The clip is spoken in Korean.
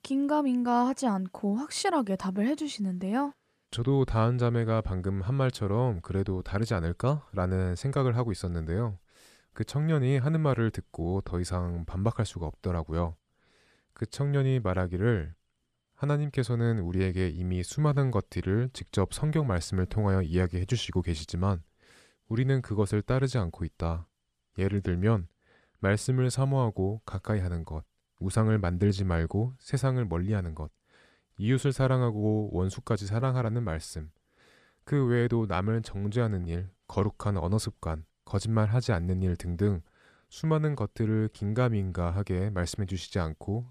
긴가민가 하지 않고 확실하게 답을 해주시는데요? 저도 다음 자매가 방금 한 말처럼 그래도 다르지 않을까라는 생각을 하고 있었는데요. 그 청년이 하는 말을 듣고 더 이상 반박할 수가 없더라고요. 그 청년이 말하기를 하나님께서는 우리에게 이미 수많은 것들을 직접 성경 말씀을 통하여 이야기해 주시고 계시지만 우리는 그것을 따르지 않고 있다. 예를 들면 말씀을 사모하고 가까이 하는 것, 우상을 만들지 말고 세상을 멀리하는 것, 이웃을 사랑하고 원수까지 사랑하라는 말씀. 그 외에도 남을 정죄하는 일, 거룩한 언어 습관 거짓말하지 않는 일 등등 수많은 것들을 긴가민가하게 말씀해 주시지 않고